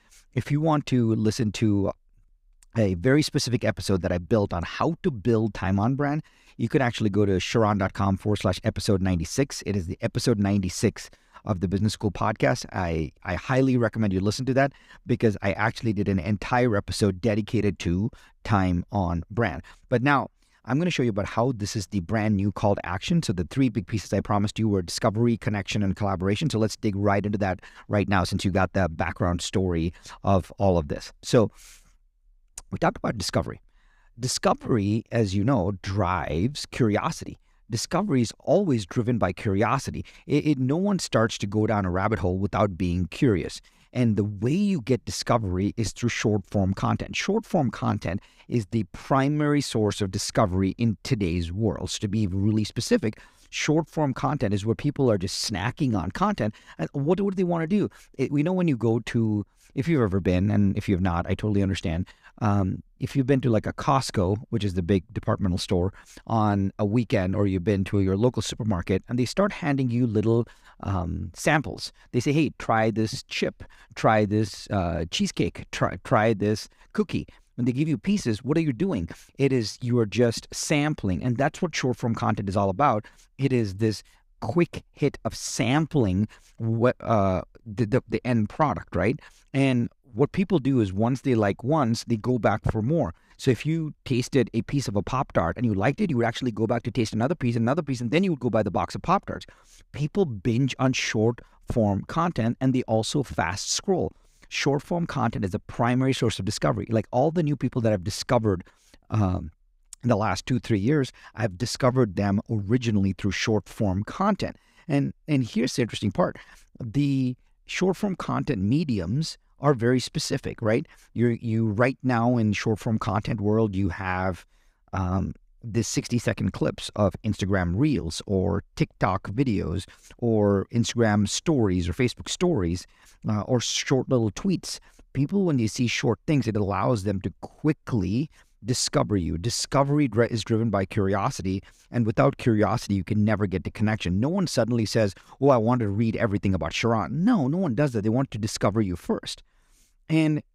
if you want to listen to a very specific episode that i built on how to build time on brand you could actually go to sharon.com forward slash episode 96 it is the episode 96 of the business school podcast i I highly recommend you listen to that because i actually did an entire episode dedicated to time on brand but now i'm going to show you about how this is the brand new called action so the three big pieces i promised you were discovery connection and collaboration so let's dig right into that right now since you got the background story of all of this so we talked about discovery discovery as you know drives curiosity discovery is always driven by curiosity it, it, no one starts to go down a rabbit hole without being curious and the way you get discovery is through short form content short form content is the primary source of discovery in today's world so to be really specific short form content is where people are just snacking on content and what do, what do they want to do it, we know when you go to if you've ever been, and if you have not, I totally understand. Um, if you've been to like a Costco, which is the big departmental store on a weekend, or you've been to your local supermarket, and they start handing you little um, samples, they say, Hey, try this chip, try this uh, cheesecake, try, try this cookie. When they give you pieces, what are you doing? It is you are just sampling, and that's what short form content is all about. It is this. Quick hit of sampling what uh, the, the the end product right and what people do is once they like once they go back for more so if you tasted a piece of a pop tart and you liked it you would actually go back to taste another piece another piece and then you would go buy the box of pop tarts people binge on short form content and they also fast scroll short form content is a primary source of discovery like all the new people that have discovered. um, in the last two three years, I've discovered them originally through short form content, and and here's the interesting part: the short form content mediums are very specific, right? You you right now in short form content world, you have um, the sixty second clips of Instagram Reels or TikTok videos or Instagram Stories or Facebook Stories uh, or short little tweets. People, when they see short things, it allows them to quickly. Discover you. Discovery is driven by curiosity. And without curiosity, you can never get the connection. No one suddenly says, Oh, I want to read everything about Sharon. No, no one does that. They want to discover you first. And